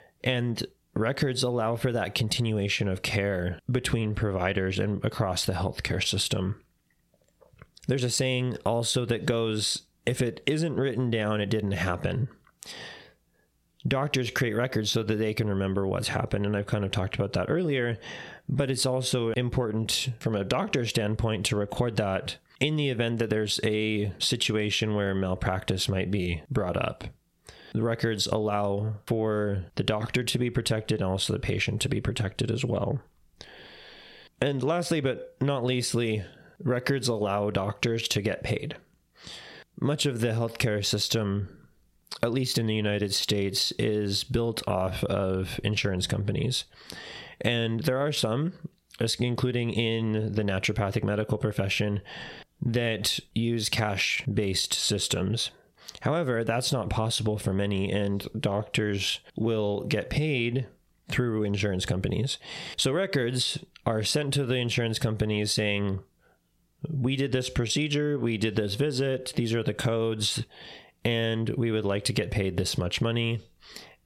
and records allow for that continuation of care between providers and across the healthcare system. There's a saying also that goes if it isn't written down, it didn't happen. Doctors create records so that they can remember what's happened. And I've kind of talked about that earlier. But it's also important from a doctor's standpoint to record that in the event that there's a situation where malpractice might be brought up. The records allow for the doctor to be protected and also the patient to be protected as well. And lastly, but not leastly, records allow doctors to get paid. Much of the healthcare system, at least in the United States, is built off of insurance companies. And there are some, including in the naturopathic medical profession, that use cash based systems. However, that's not possible for many, and doctors will get paid through insurance companies. So, records are sent to the insurance companies saying, We did this procedure, we did this visit, these are the codes, and we would like to get paid this much money.